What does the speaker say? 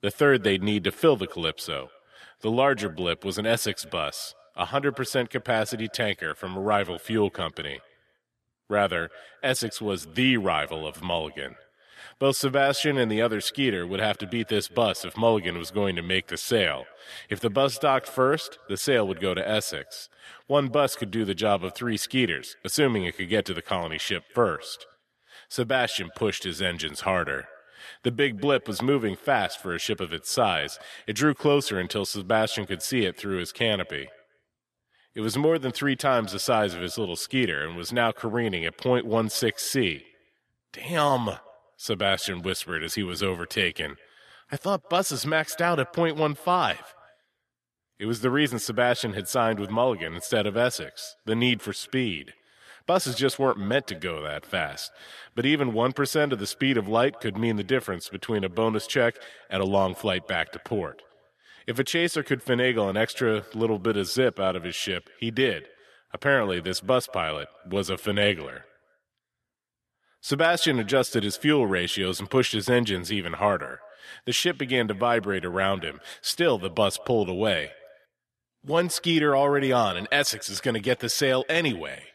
the third they'd need to fill the Calypso. The larger blip was an Essex bus, a hundred percent capacity tanker from a rival fuel company. Rather, Essex was THE rival of Mulligan. Both Sebastian and the other skeeter would have to beat this bus if Mulligan was going to make the sale. If the bus docked first, the sale would go to Essex. One bus could do the job of three skeeters, assuming it could get to the colony ship first. Sebastian pushed his engines harder the big blip was moving fast for a ship of its size it drew closer until sebastian could see it through his canopy it was more than three times the size of his little skeeter and was now careening at point one six c damn sebastian whispered as he was overtaken i thought busses maxed out at point one five it was the reason sebastian had signed with mulligan instead of essex the need for speed. Buses just weren't meant to go that fast. But even 1% of the speed of light could mean the difference between a bonus check and a long flight back to port. If a chaser could finagle an extra little bit of zip out of his ship, he did. Apparently this bus pilot was a finagler. Sebastian adjusted his fuel ratios and pushed his engines even harder. The ship began to vibrate around him. Still the bus pulled away. One skeeter already on and Essex is gonna get the sail anyway.